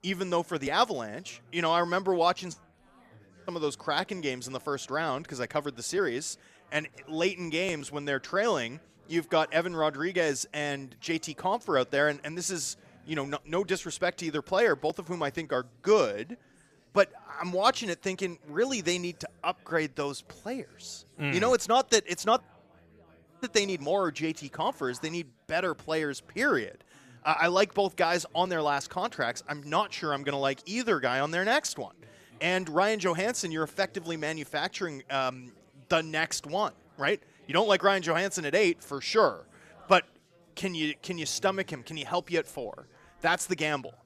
Even though for the Avalanche, you know, I remember watching some of those kraken games in the first round because i covered the series and late in games when they're trailing you've got evan rodriguez and jt Comfer out there and, and this is you know no, no disrespect to either player both of whom i think are good but i'm watching it thinking really they need to upgrade those players mm. you know it's not that it's not that they need more jt komfers they need better players period I, I like both guys on their last contracts i'm not sure i'm gonna like either guy on their next one and Ryan Johansson, you're effectively manufacturing um, the next one, right? You don't like Ryan Johansson at eight for sure, but can you can you stomach him? Can he help you at four? That's the gamble,